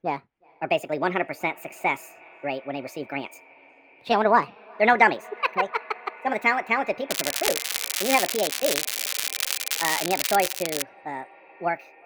Yeah. Are basically one hundred percent success rate when they receive grants. Gee, I wonder why. They're no dummies. Okay? Some of the talent, talented people to recruit. When you have a PhD, uh, and you have a choice to uh, work